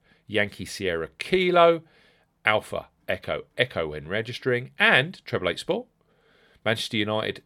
Yankee Sierra Kilo Alpha Echo Echo when registering, and Treble Eight Sport Manchester United